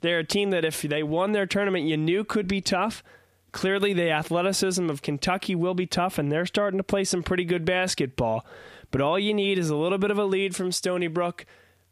They're a team that, if they won their tournament, you knew could be tough. Clearly, the athleticism of Kentucky will be tough, and they're starting to play some pretty good basketball. But all you need is a little bit of a lead from Stony Brook.